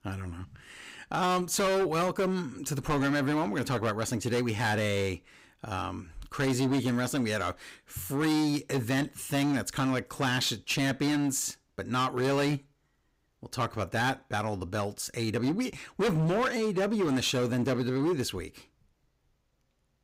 I don't know. Um, so welcome to the program, everyone. We're going to talk about wrestling today. We had a. Um, Crazy weekend wrestling. We had a free event thing that's kind of like Clash of Champions, but not really. We'll talk about that. Battle of the Belts, AEW. We, we have more AEW in the show than WWE this week.